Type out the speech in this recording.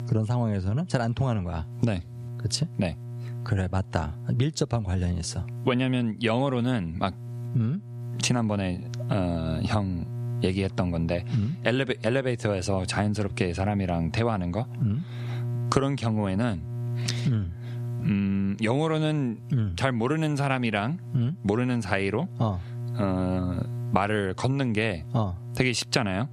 그런 상황에서는 잘안 통하는 거야. 네. 그치 네. 그래 맞다. 밀접한 관련이 있어. 왜냐하면 영어로는 막 음? 지난번에 어, 형 얘기했던 건데 음? 엘레베 리베이터에서 자연스럽게 사람이랑 대화하는 거 음? 그런 경우에는 음. 음, 영어로는 음. 잘 모르는 사람이랑 음? 모르는 사이로 어. 어, 말을 걷는게 어. 되게 쉽잖아요.